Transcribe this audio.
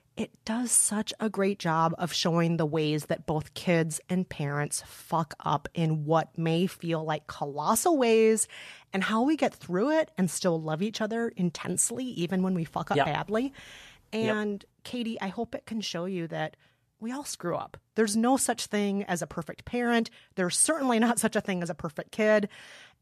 it does such a great job of showing the ways that both kids and parents fuck up in what may feel like colossal ways and how we get through it and still love each other intensely, even when we fuck up yep. badly. And yep. Katie, I hope it can show you that. We all screw up. There's no such thing as a perfect parent. There's certainly not such a thing as a perfect kid.